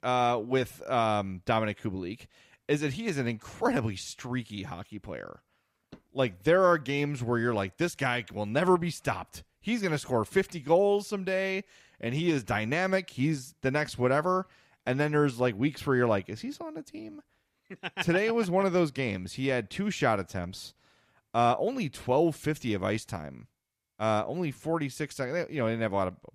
with um, Dominic Kubalik, is that he is an incredibly streaky hockey player. Like there are games where you're like, this guy will never be stopped. He's gonna score fifty goals someday, and he is dynamic, he's the next whatever. And then there's like weeks where you're like, Is he still on the team? Today was one of those games. He had two shot attempts, uh, only twelve fifty of ice time. Uh, only forty six. seconds, they, You know, didn't have a lot of